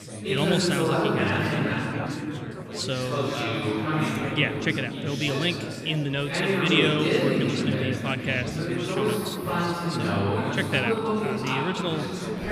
It almost sounds like he has an agenda. So. Um, yeah, check it out. There'll be a link in the notes of the video, or if you're listening via podcast, it'll be in the show notes. So check that out. Uh, the original